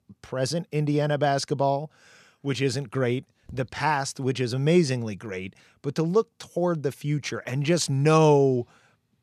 present Indiana basketball, which isn't great, the past, which is amazingly great. But to look toward the future and just know